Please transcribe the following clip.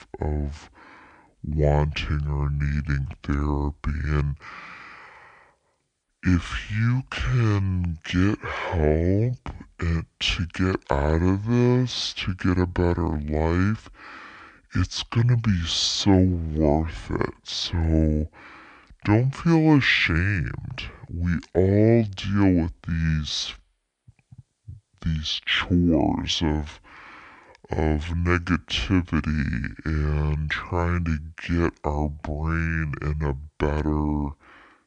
of wanting or needing therapy and if you can get help to get out of this to get a better life it's going to be so worth it so don't feel ashamed we all deal with these these chores of of negativity and trying to get our brain in a better